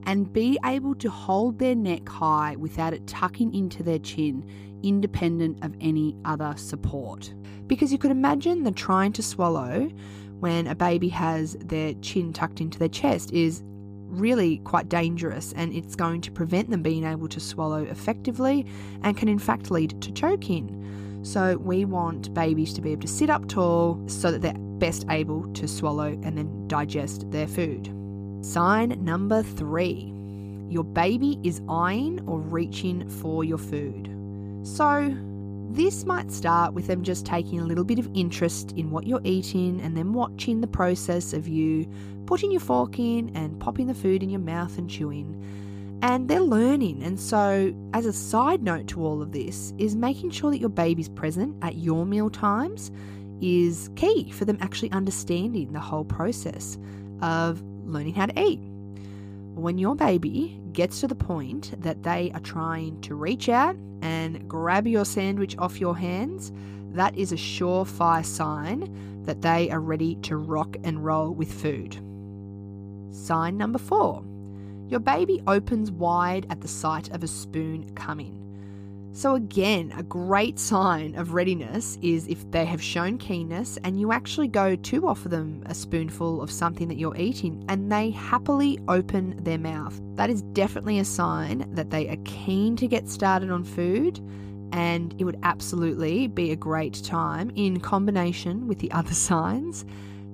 and be able to hold their neck high without it tucking into their chin, independent of any other support. Because you could imagine that trying to swallow when a baby has their chin tucked into their chest is really quite dangerous and it's going to prevent them being able to swallow effectively and can, in fact, lead to choking. So, we want babies to be able to sit up tall so that they're best able to swallow and then digest their food. Sign number three your baby is eyeing or reaching for your food. So, this might start with them just taking a little bit of interest in what you're eating and then watching the process of you putting your fork in and popping the food in your mouth and chewing. And they're learning. And so, as a side note to all of this is making sure that your baby's present at your meal times is key for them actually understanding the whole process of learning how to eat when your baby gets to the point that they are trying to reach out and grab your sandwich off your hands that is a surefire sign that they are ready to rock and roll with food sign number four your baby opens wide at the sight of a spoon coming. So, again, a great sign of readiness is if they have shown keenness and you actually go to offer them a spoonful of something that you're eating and they happily open their mouth. That is definitely a sign that they are keen to get started on food and it would absolutely be a great time in combination with the other signs